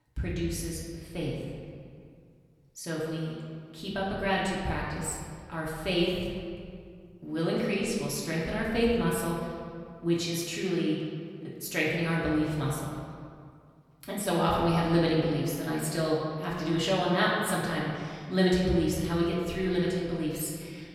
produces faith so if we keep up a gratitude practice our faith will increase will strengthen our faith muscle which is truly strengthening our belief muscle and so often we have limiting beliefs. And I still have to do a show on that sometime, limiting beliefs and how we get through limiting beliefs.